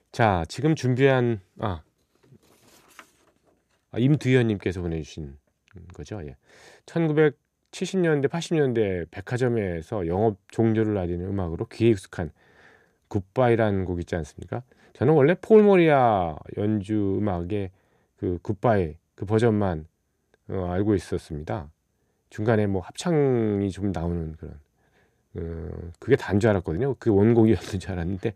자 지금 준비한 아, 아 임두현님께서 보내주신 그죠. 예. 1970년대, 80년대 백화점에서 영업 종료를 알리는 음악으로 귀에 익숙한 굿바이라는 곡 있지 않습니까? 저는 원래 폴 모리아 연주 음악의 그 굿바이 그 버전만 어, 알고 있었습니다. 중간에 뭐 합창이 좀 나오는 그런 어, 그게 단주 알았거든요. 그게 원곡이었는줄 알았는데